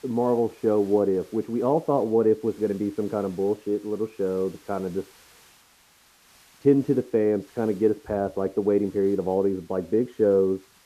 Marvel show What If, which we all thought what if was gonna be some kind of bullshit little show that kind of just tend to the fans to kinda get us past like the waiting period of all these like big shows